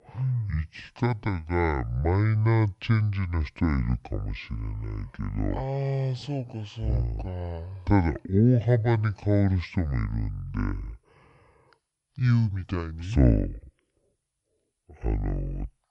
ん、生き方がマイナーチェンジの人はいるかもしれないけどあそうかそうか、うん、ただ大幅に変わる人もいるんで言うみたいにそうあの